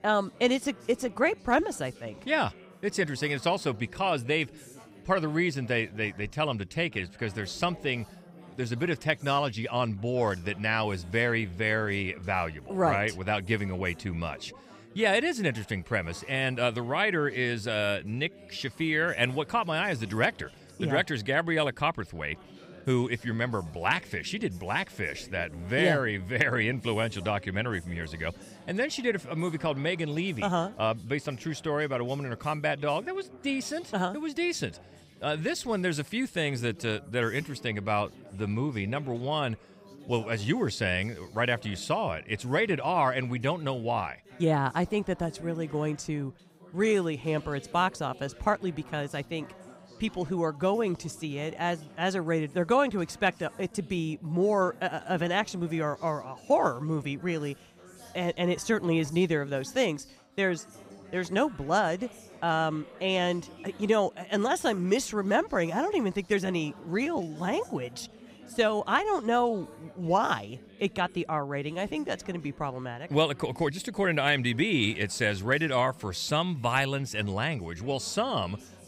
Um, and it's a it's a great premise i think yeah it's interesting it's also because they've part of the reason they they, they tell them to take it is because there's something there's a bit of technology on board that now is very, very valuable, right? right? Without giving away too much. Yeah, it is an interesting premise. And uh, the writer is uh, Nick Shafir. And what caught my eye is the director. The yeah. director is Gabriella Copperthwaite, who, if you remember Blackfish, she did Blackfish, that very, yeah. very influential documentary from years ago. And then she did a, a movie called Megan Levy, uh-huh. uh, based on a true story about a woman and her combat dog. That was decent. Uh-huh. It was decent. Uh, this one there's a few things that uh, that are interesting about the movie number one well as you were saying right after you saw it it's rated r and we don't know why yeah i think that that's really going to really hamper its box office partly because i think people who are going to see it as as a rated they're going to expect a, it to be more a, of an action movie or, or a horror movie really and and it certainly is neither of those things there's there's no blood um and you know unless i'm misremembering i don't even think there's any real language so i don't know why it got the r rating i think that's going to be problematic well just according to imdb it says rated r for some violence and language well some